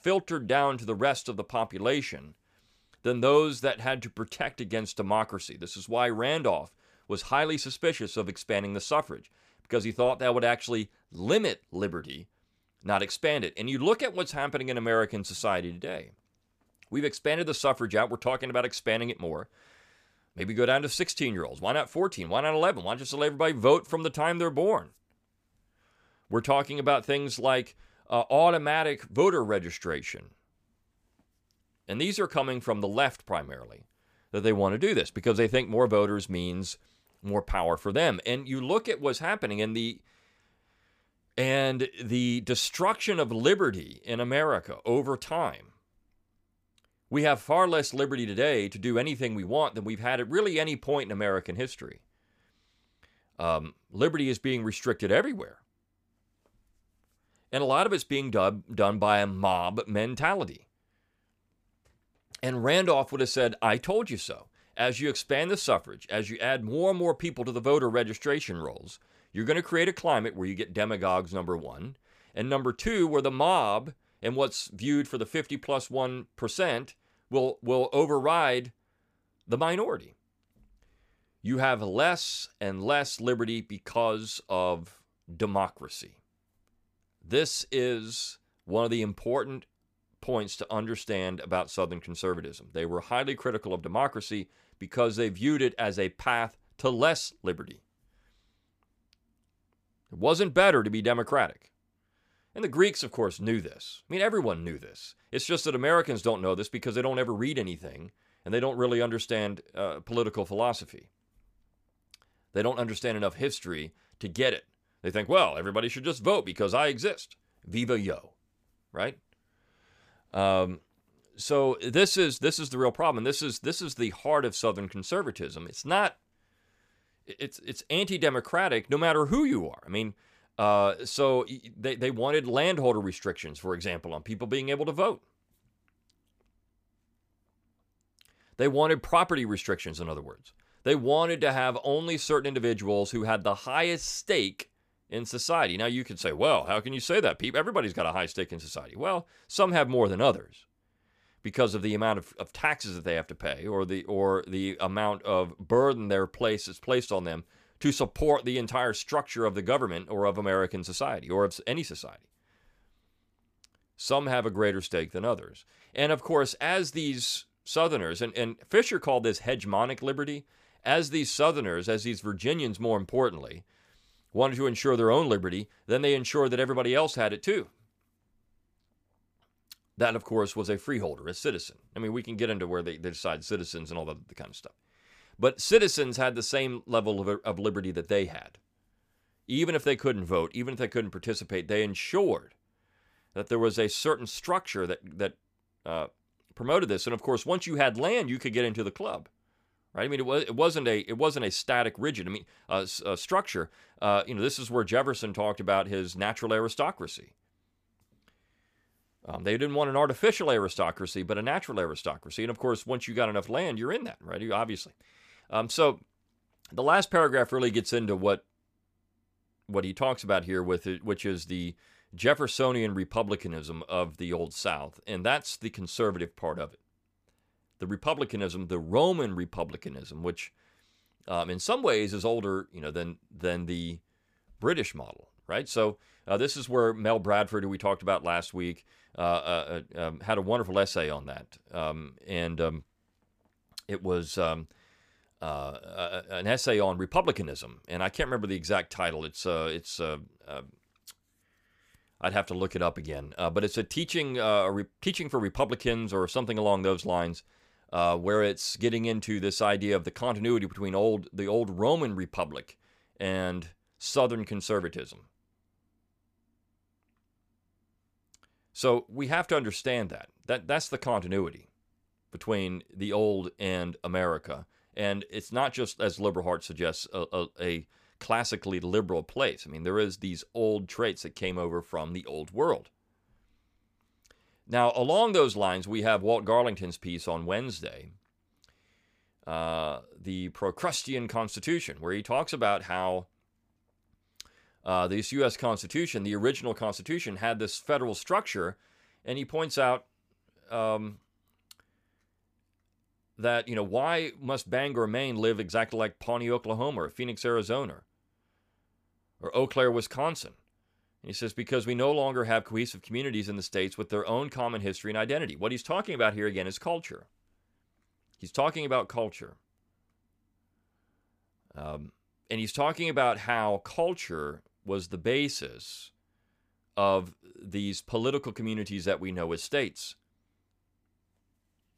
filtered down to the rest of the population than those that had to protect against democracy. This is why Randolph was highly suspicious of expanding the suffrage, because he thought that would actually limit liberty, not expand it. And you look at what's happening in American society today. We've expanded the suffrage out. We're talking about expanding it more. Maybe go down to 16 year olds. Why not 14? Why not 11? Why not just let everybody vote from the time they're born? We're talking about things like uh, automatic voter registration. And these are coming from the left primarily that they want to do this because they think more voters means more power for them. And you look at what's happening in the and the destruction of liberty in America over time we have far less liberty today to do anything we want than we've had at really any point in american history. Um, liberty is being restricted everywhere. and a lot of it's being dub- done by a mob mentality. and randolph would have said, i told you so. as you expand the suffrage, as you add more and more people to the voter registration rolls, you're going to create a climate where you get demagogues, number one. and number two, where the mob, and what's viewed for the 50 plus 1 percent, Will override the minority. You have less and less liberty because of democracy. This is one of the important points to understand about Southern conservatism. They were highly critical of democracy because they viewed it as a path to less liberty. It wasn't better to be democratic. And the Greeks, of course, knew this. I mean, everyone knew this. It's just that Americans don't know this because they don't ever read anything, and they don't really understand uh, political philosophy. They don't understand enough history to get it. They think, well, everybody should just vote because I exist. Viva yo, right? Um, so this is this is the real problem. This is this is the heart of Southern conservatism. It's not. It's it's anti-democratic. No matter who you are, I mean. Uh, so, they, they wanted landholder restrictions, for example, on people being able to vote. They wanted property restrictions, in other words. They wanted to have only certain individuals who had the highest stake in society. Now, you could say, well, how can you say that? Everybody's got a high stake in society. Well, some have more than others because of the amount of, of taxes that they have to pay or the, or the amount of burden their place is placed on them. To support the entire structure of the government or of American society or of any society. Some have a greater stake than others. And of course, as these Southerners, and, and Fisher called this hegemonic liberty, as these Southerners, as these Virginians more importantly, wanted to ensure their own liberty, then they ensured that everybody else had it too. That, of course, was a freeholder, a citizen. I mean, we can get into where they, they decide citizens and all that kind of stuff. But citizens had the same level of liberty that they had, even if they couldn't vote, even if they couldn't participate. They ensured that there was a certain structure that, that uh, promoted this. And of course, once you had land, you could get into the club, right? I mean, it, was, it wasn't a it wasn't a static, rigid I mean, uh, s- a structure. Uh, you know, this is where Jefferson talked about his natural aristocracy. Um, they didn't want an artificial aristocracy, but a natural aristocracy. And of course, once you got enough land, you're in that, right? You, obviously. Um, so the last paragraph really gets into what what he talks about here with it, which is the Jeffersonian republicanism of the old South, and that's the conservative part of it. the republicanism, the Roman republicanism, which um, in some ways is older, you know than than the British model, right? So uh, this is where Mel Bradford, who we talked about last week, uh, uh, um, had a wonderful essay on that. Um, and um it was um. Uh, an essay on republicanism, and i can't remember the exact title. It's, uh, it's uh, uh, i'd have to look it up again. Uh, but it's a, teaching, uh, a re- teaching for republicans or something along those lines, uh, where it's getting into this idea of the continuity between old, the old roman republic and southern conservatism. so we have to understand that. that that's the continuity between the old and america and it's not just, as liberal liberhart suggests, a, a, a classically liberal place. i mean, there is these old traits that came over from the old world. now, along those lines, we have walt garlington's piece on wednesday, uh, the procrustean constitution, where he talks about how uh, this u.s. constitution, the original constitution, had this federal structure, and he points out. Um, that, you know, why must Bangor, Maine, live exactly like Pawnee, Oklahoma, or Phoenix, Arizona, or Eau Claire, Wisconsin? And he says, because we no longer have cohesive communities in the states with their own common history and identity. What he's talking about here again is culture. He's talking about culture. Um, and he's talking about how culture was the basis of these political communities that we know as states.